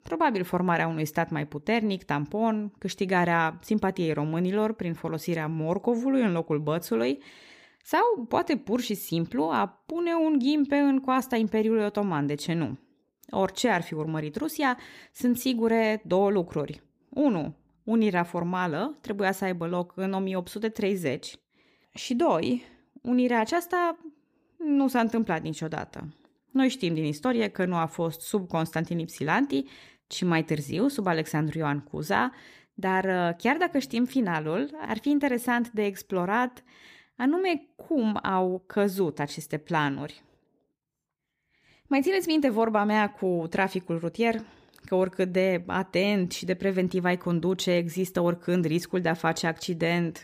Probabil formarea unui stat mai puternic, tampon, câștigarea simpatiei românilor prin folosirea morcovului în locul bățului, sau poate pur și simplu a pune un ghimpe în coasta Imperiului Otoman, de ce nu? Orice ar fi urmărit Rusia, sunt sigure două lucruri. 1. Unirea formală trebuia să aibă loc în 1830. Și 2. Unirea aceasta nu s-a întâmplat niciodată. Noi știm din istorie că nu a fost sub Constantin Ipsilanti, ci mai târziu sub Alexandru Ioan Cuza, dar chiar dacă știm finalul, ar fi interesant de explorat Anume, cum au căzut aceste planuri. Mai țineți minte vorba mea cu traficul rutier? Că oricât de atent și de preventiv ai conduce, există oricând riscul de a face accident?